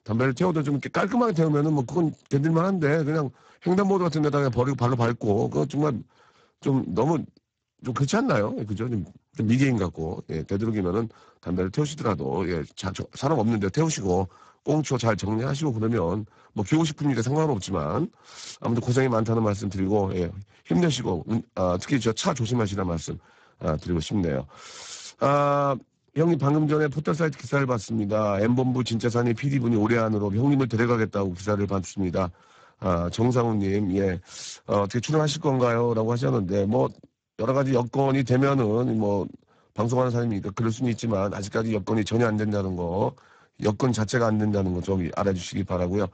담배를 태워도 좀 이렇게 깔끔하게 태우면은 뭐 그건 견딜만 한데, 그냥 횡단보도 같은 데다 그냥 버리고 발로 밟고, 그거 정말 좀 너무 좀 그렇지 않나요? 그죠? 좀 미개인 같고, 예, 되도록이면은 담배를 태우시더라도, 예, 자, 사람 없는데 태우시고, 꽁초잘 정리하시고 그러면, 뭐, 키호식품이니까 상관없지만, 아무도 고생이 많다는 말씀 드리고, 예, 힘내시고, 특히 저차 조심하시라는 말씀 드리고 싶네요. 아, 형님 방금 전에 포털 사이트 기사를 봤습니다. 엠본부 진짜산의 PD분이 올해 안으로 형님을 데려가겠다고 기사를 봤습니다. 아, 정상훈님, 예, 어떻게 출연하실 건가요? 라고 하셨는데, 뭐, 여러가지 여건이 되면은 뭐 방송하는 사람이니까 그럴 수는 있지만 아직까지 여건이 전혀 안된다는거 여건 자체가 안된다는거 좀 알아주시기 바라고요